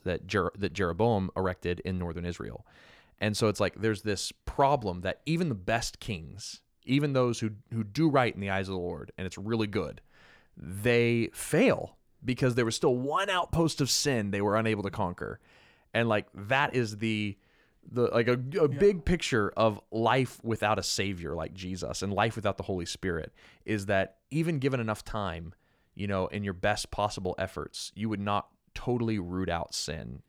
that Jer- that Jeroboam erected in northern Israel and so it's like there's this problem that even the best kings even those who who do right in the eyes of the Lord and it's really good they fail because there was still one outpost of sin they were unable to conquer and like that is the the like a, a yeah. big picture of life without a savior like jesus and life without the holy spirit is that even given enough time you know in your best possible efforts you would not totally root out sin